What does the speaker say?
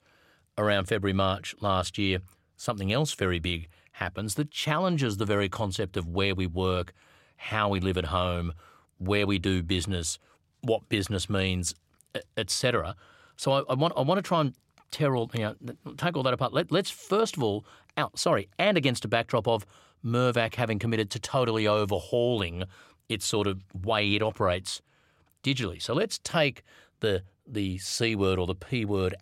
around February March last year. Something else very big happens that challenges the very concept of where we work, how we live at home, where we do business, what business means, etc. So I, I want I want to try and tear all, you know, take all that apart. Let, let's first of all, oh, sorry, and against a backdrop of Mervac having committed to totally overhauling its sort of way it operates digitally. So let's take the the C word or the P word